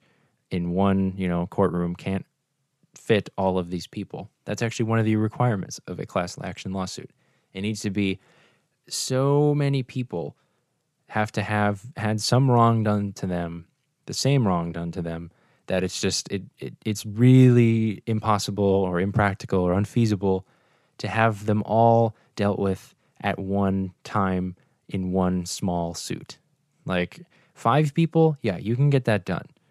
in one, you know, courtroom can't fit all of these people. That's actually one of the requirements of a class action lawsuit. It needs to be so many people have to have had some wrong done to them the same wrong done to them that it's just it, it it's really impossible or impractical or unfeasible to have them all dealt with at one time in one small suit like five people yeah you can get that done